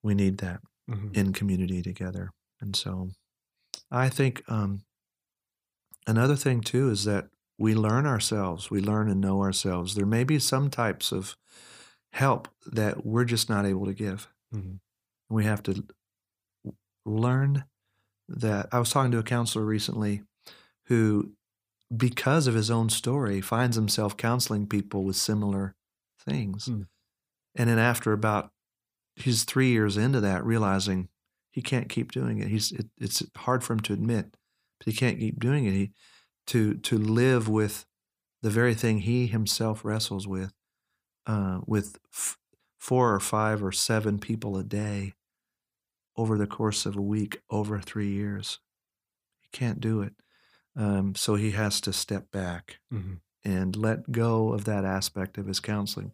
We need that mm-hmm. in community together. And so I think um, another thing, too, is that we learn ourselves. We learn and know ourselves. There may be some types of help that we're just not able to give. Mm-hmm. We have to learn that. I was talking to a counselor recently who because of his own story finds himself counseling people with similar things mm. and then after about he's three years into that realizing he can't keep doing it he's it, it's hard for him to admit but he can't keep doing it he, to to live with the very thing he himself wrestles with uh, with f- four or five or seven people a day over the course of a week over three years he can't do it um, so he has to step back mm-hmm. and let go of that aspect of his counseling